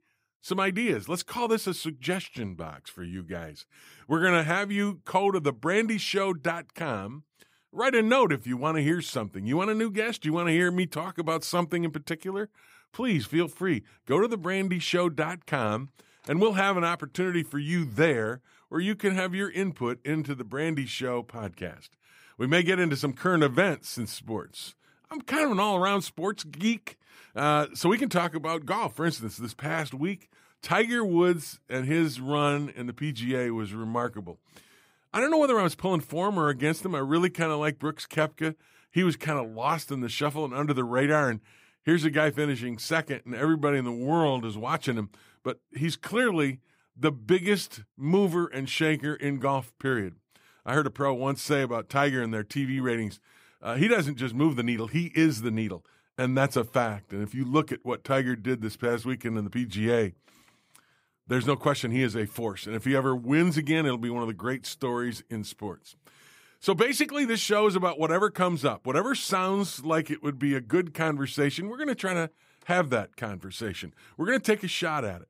some ideas. Let's call this a suggestion box for you guys. We're going to have you go to thebrandyshow.com. Write a note if you want to hear something. You want a new guest? You want to hear me talk about something in particular? Please feel free. Go to thebrandyshow.com and we'll have an opportunity for you there where you can have your input into the brandy show podcast we may get into some current events in sports i'm kind of an all-around sports geek uh, so we can talk about golf for instance this past week tiger woods and his run in the pga was remarkable i don't know whether i was pulling for him or against him i really kind of like brooks kepka he was kind of lost in the shuffle and under the radar and here's a guy finishing second and everybody in the world is watching him but he's clearly the biggest mover and shaker in golf period i heard a pro once say about tiger and their tv ratings uh, he doesn't just move the needle he is the needle and that's a fact and if you look at what tiger did this past weekend in the pga there's no question he is a force and if he ever wins again it'll be one of the great stories in sports so basically, this show is about whatever comes up, whatever sounds like it would be a good conversation. We're going to try to have that conversation. We're going to take a shot at